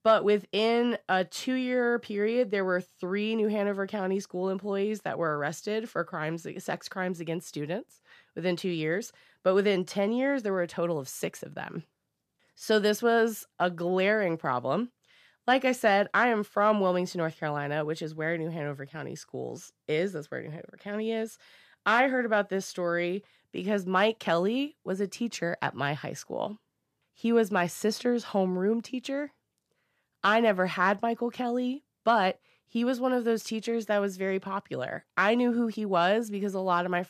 but within a two-year period there were three new hanover county school employees that were arrested for crimes sex crimes against students within two years but within 10 years there were a total of six of them so this was a glaring problem like I said, I am from Wilmington, North Carolina, which is where New Hanover County Schools is, that's where New Hanover County is. I heard about this story because Mike Kelly was a teacher at my high school. He was my sister's homeroom teacher. I never had Michael Kelly, but he was one of those teachers that was very popular. I knew who he was because a lot of my